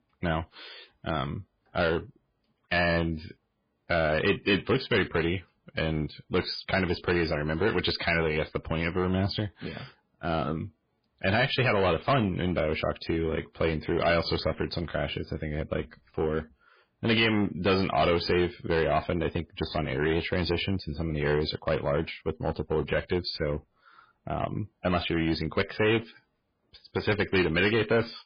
now. Um our and uh it, it looks very pretty and looks kind of as pretty as I remember it, which is kind of I guess the point of a remaster. Yeah. Um and I actually had a lot of fun in Bioshock 2 like playing through I also suffered some crashes. I think I had like four and the game doesn't auto save very often, I think, just on area transitions, and some of the areas are quite large with multiple objectives. So, um, unless you're using quick save specifically to mitigate this,